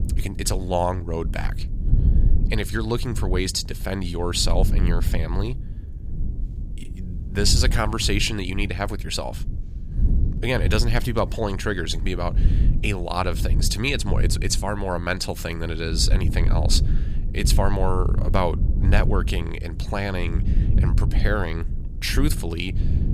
It can, it's a long road back, and if you're looking for ways to defend yourself and your family, this is a conversation that you need to have with yourself. Again, it doesn't have to be about pulling triggers; it can be about a lot of things. To me, it's more—it's it's far more a mental thing than it is anything else. It's far more about networking and planning and preparing truthfully.